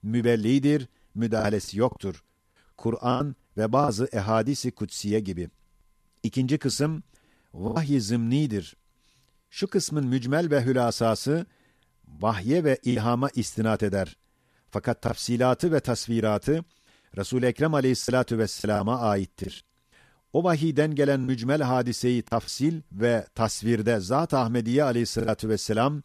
mübellidir, müdahalesi yoktur. Kur'an ve bazı ehadisi kutsiye gibi. İkinci kısım vahiy zımnidir. Şu kısmın mücmel ve hülasası vahye ve ilhama istinat eder. Fakat tafsilatı ve tasviratı Resul Ekrem Aleyhissalatu Vesselam'a aittir. O vahiden gelen mücmel hadiseyi tafsil ve tasvirde zat Ahmediyye Aleyhissalatu Vesselam